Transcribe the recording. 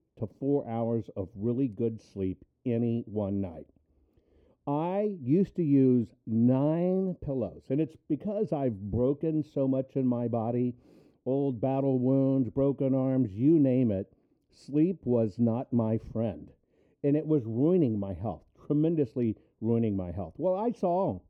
to four hours of really good sleep any one night. I used to use nine pillows, and it's because I've broken so much in my body old battle wounds, broken arms, you name it sleep was not my friend. And it was ruining my health, tremendously ruining my health. Well, I saw